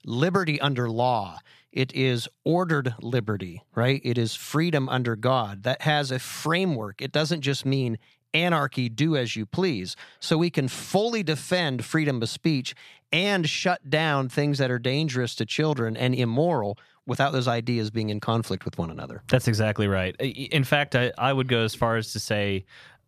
Liberty under law. It is ordered liberty, right? It is freedom under God that has a framework. It doesn't just mean anarchy, do as you please. So we can fully defend freedom of speech and shut down things that are dangerous to children and immoral without those ideas being in conflict with one another. That's exactly right. In fact, I, I would go as far as to say.